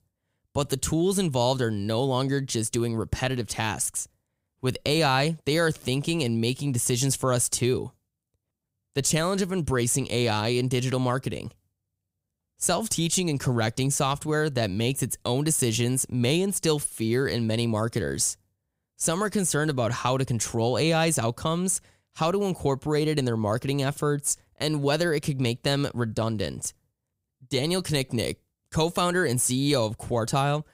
but the tools involved are no longer just doing repetitive tasks. With AI, they are thinking and making decisions for us too. The challenge of embracing AI in digital marketing self-teaching and correcting software that makes its own decisions may instill fear in many marketers. some are concerned about how to control ai's outcomes, how to incorporate it in their marketing efforts, and whether it could make them redundant. daniel knicknick, co-founder and ceo of quartile,